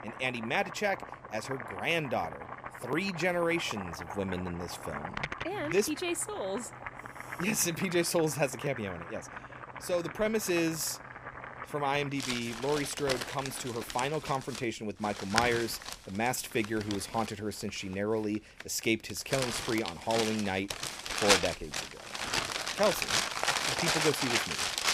and Andy Matichak as her granddaughter. Three generations of women in this film. And this... PJ Souls. Yes, and PJ Souls has a cameo in it, yes. So the premise is from IMDb, Lori Strode comes to her final confrontation with Michael Myers, the masked figure who has haunted her since she narrowly escaped his killing spree on Halloween night four decades ago. Kelsey, should people go see this movie?